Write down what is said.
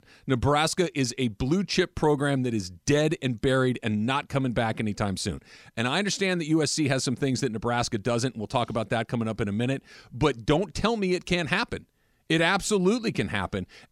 Nebraska is a blue chip program that is dead and buried and not coming back anytime soon. And I understand that USC has some things that Nebraska doesn't, and we'll talk about that coming up in a minute, but don't tell me it can't happen. It absolutely can happen.